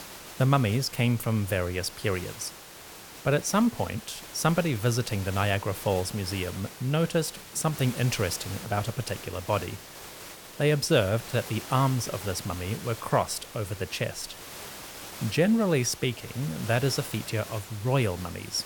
The mummies came from various periods. But at some point, somebody visiting the Niagara Falls Museum noticed something interesting about a particular body. They observed that the arms of this mummy were crossed over the chest. Generally speaking, that is a feature of royal mummies,